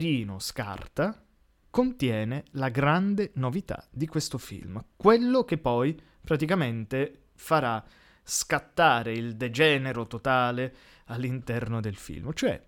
scarta contiene la grande novità di questo film: quello che poi praticamente farà scattare il degenero totale all'interno del film, cioè